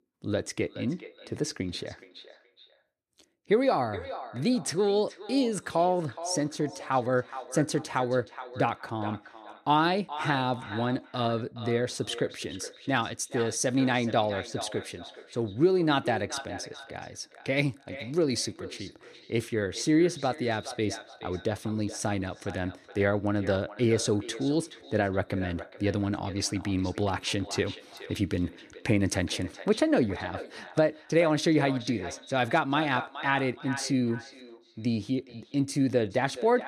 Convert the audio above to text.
let's get into the screen share. Here we are. The tool is called Sensor Tower. Sensor Tower Dot .com. I have one of their subscriptions. Now, it's the $79 subscription. So, really not that expensive, guys. Okay? Like really super cheap. If you're serious about the app space, I would definitely sign up for them. They are one of the ASO tools that I recommend. The other one obviously being Mobile Action too, if you've been paying attention, which I know you have. But today I want to show you how you do this. So, I've got my app added into the into the dashboard